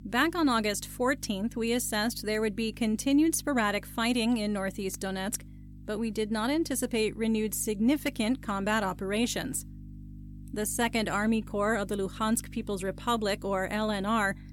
back on August 14th, we assessed there would be continued sporadic fighting in northeast Donetsk, but we did not anticipate renewed significant combat operations. The 2nd Army Corps of the Luhansk People's Republic, or LNR,